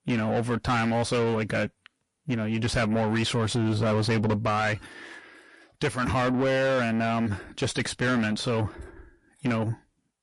you know, over time, also, like, I, you know, you just have more resources. I was able to buy different hardware and um, just experiment. So, you know,